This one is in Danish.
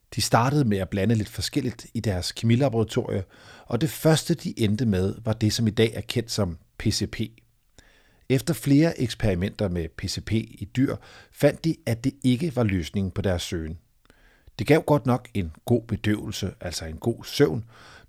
De startede med at blande lidt forskelligt i deres kemilaboratorier, og det første, de endte med, var det, som i dag er kendt som PCP. Efter flere eksperimenter med PCP i dyr, fandt de, at det ikke var løsningen på deres søgen. Det gav godt nok en god bedøvelse, altså en god søvn,